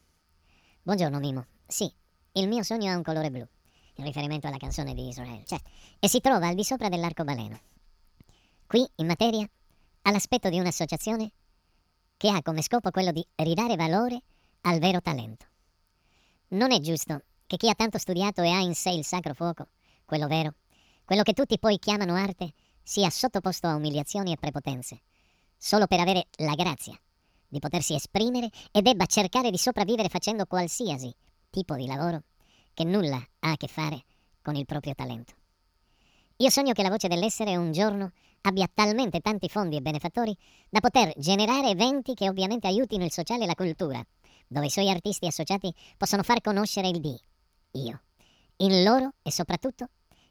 Buongiorno Mimo. Sì, il mio sogno ha un colore blu in riferimento alla canzone di Israel. Certo. E si trova al di sopra dell'arcobaleno. Qui in materia, all'aspetto di un'associazione che ha come scopo quello di ridare valore al vero talento. Non è giusto che chi ha tanto studiato e ha in sé il sacro fuoco, quello vero, quello che tutti poi chiamano arte, sia sottoposto a umiliazioni e prepotenze, solo per avere la grazia di potersi esprimere e debba cercare di sopravvivere facendo qualsiasi tipo di lavoro che nulla ha a che fare con il proprio talento. Io sogno che la voce dell'essere un giorno abbia talmente tanti fondi e benefattori da poter generare eventi che ovviamente aiutino il sociale e la cultura, dove i suoi artisti associati possono far conoscere il D, io, in loro e soprattutto